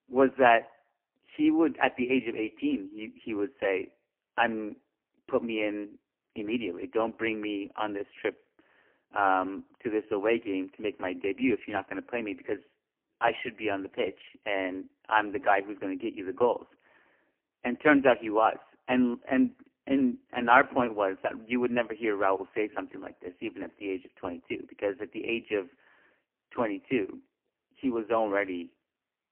Was that he would at the age of 18, he he would say, "I'm put me in immediately. Don't bring me on this trip um, to this away game to make my debut. If you're not going to play me, because I should be on the pitch and I'm the guy who's going to get you the goals." And turns out he was. And, and, and, and our point was that you would never hear Raul say something like this, even at the age of 22, because at the age of 22, he was already